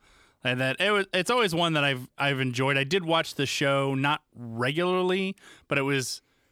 of, and that it was—it's always one that i have enjoyed. I did watch the show not regularly, but it was